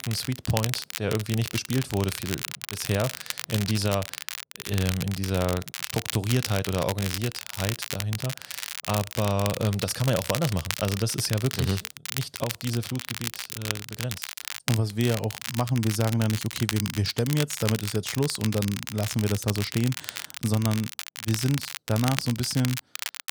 Sweet Point, der irgendwie nicht bespielt wurde viel bisher in dieser in dieser Strukturiertheit oder Organisiertheit dahinter. Aber ähm, das kann man ja auch woanders machen. Also, das ist ja wirklich mhm. nicht auf diese Flutgebiet äh, begrenzt. Und was wir ja auch machen, wir sagen ja nicht, okay, wir, wir stemmen jetzt, damit ist jetzt Schluss und dann lassen wir das da so stehen, sondern wir sind danach so ein bisschen